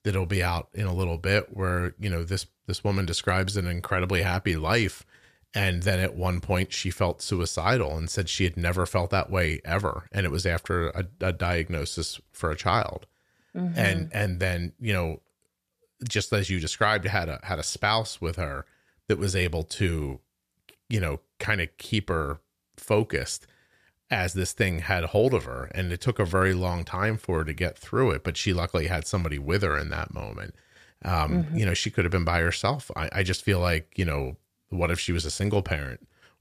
that'll be out in a little bit where you know this this woman describes an incredibly happy life and then at one point she felt suicidal and said she had never felt that way ever and it was after a, a diagnosis for a child mm-hmm. and and then you know, just as you described, had a had a spouse with her that was able to you know kind of keep her focused as this thing had hold of her and it took a very long time for her to get through it, but she luckily had somebody with her in that moment. Um, mm-hmm. you know she could have been by herself. I, I just feel like you know, what if she was a single parent